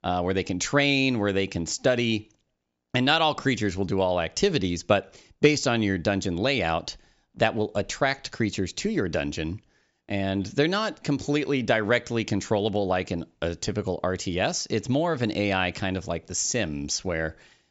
uh, where they can train, where they can study. And not all creatures will do all activities, but based on your dungeon layout, that will attract creatures to your dungeon. And they're not completely directly controllable like in a typical RTS. It's more of an AI, kind of like The Sims, where